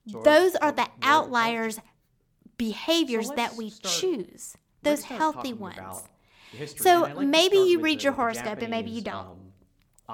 Those are the outliers behaviors that we choose, those healthy ones. So maybe you read your horoscope and maybe you don't.